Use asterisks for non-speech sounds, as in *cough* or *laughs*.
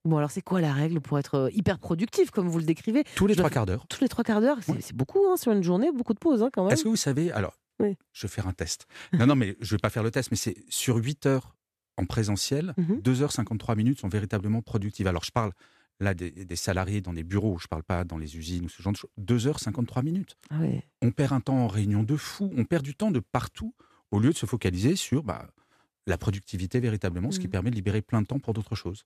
Bon, alors c'est quoi la règle pour être hyper productif, comme vous le décrivez Tous les je trois fais... quarts d'heure. Tous les trois quarts d'heure, c'est, ouais. c'est beaucoup hein, sur une journée, beaucoup de pauses hein, quand même. Est-ce que vous savez. Alors, oui. je vais faire un test. *laughs* non, non, mais je vais pas faire le test, mais c'est sur 8 heures en présentiel, mm-hmm. 2h53 minutes sont véritablement productives. Alors je parle là des, des salariés dans des bureaux, je ne parle pas dans les usines ou ce genre de choses. 2h53 minutes. Ah, oui. On perd un temps en réunion de fous on perd du temps de partout au lieu de se focaliser sur. Bah, la productivité véritablement, ce qui mmh. permet de libérer plein de temps pour d'autres choses.